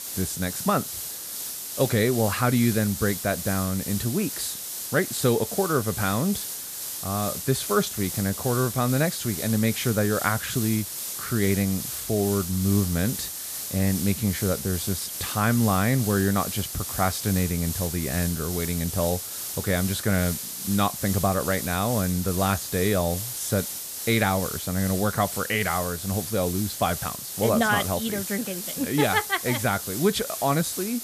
this next month. Okay, well, how do you then break that down into weeks, right? So a quarter of a pound. Uh, this first week and a quarter of a pound the next week, and to make sure that you're actually creating forward movement and making sure that there's this timeline where you're not just procrastinating until the end or waiting until okay, I'm just gonna not think about it right now, and the last day I'll set eight hours and I'm gonna work out for eight hours and hopefully I'll lose five pounds. Well, and that's not, not healthy. Not eat or drink anything. yeah, exactly. Which honestly